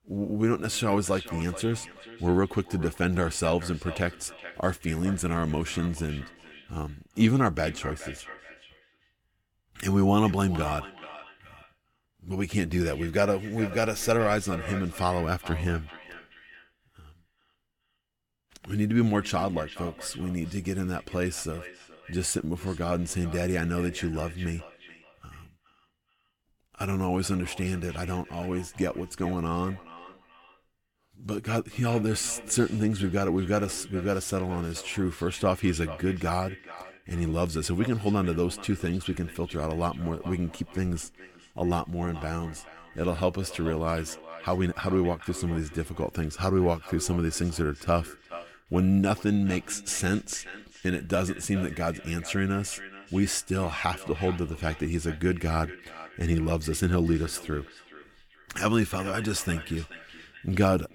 we don't necessarily always like the answers. We're real quick to defend ourselves and protect our feelings and our emotions and um, even our bad choices. And we want to blame God, but we can't do that. We've got to, we've got to set our eyes on Him and follow after Him. Um, we need to be more childlike, folks. We need to get in that place of just sitting before God and saying, Daddy, I know that you love me. Um, I don't always understand it, I don't always get what's going on. But God, y'all, you know, there's certain things we've got to we've got to, we've got to settle on is true. First off, He's a good God, and He loves us. If we can hold on to those two things, we can filter out a lot more. We can keep things a lot more in bounds. It'll help us to realize how we how do we walk through some of these difficult things? How do we walk through some of these things that are tough when nothing makes sense and it doesn't seem that God's answering us? We still have to hold to the fact that He's a good God, and He loves us, and He'll lead us through. Heavenly Father, I just thank you god